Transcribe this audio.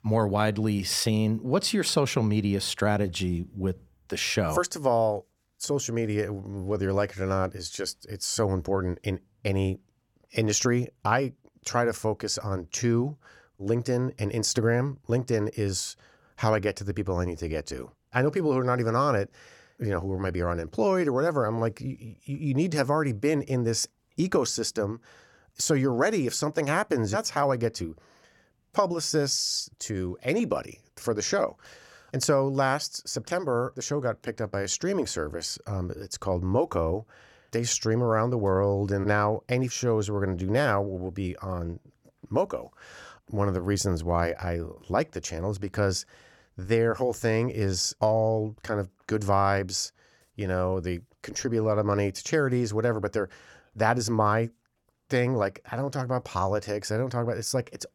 more widely seen. What's your social media strategy with the show? First of all, social media, whether you like it or not, is just it's so important in any industry. I. Try to focus on two: LinkedIn and Instagram. LinkedIn is how I get to the people I need to get to. I know people who are not even on it, you know, who might be unemployed or whatever. I'm like, you need to have already been in this ecosystem, so you're ready. If something happens, that's how I get to publicists, to anybody for the show. And so last September, the show got picked up by a streaming service. Um, it's called Moco. They stream around the world, and now any shows we're going to do now will be on Moco. One of the reasons why I like the channel is because their whole thing is all kind of good vibes. You know, they contribute a lot of money to charities, whatever. But they're that is my thing. Like, I don't talk about politics. I don't talk about. It's like it's